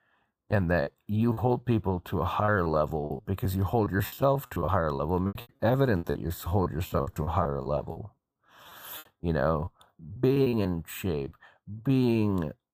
and that you hold people to a higher level because you hold yourself to a higher level make it evident that you hold yourself to a higher level you know being in shape being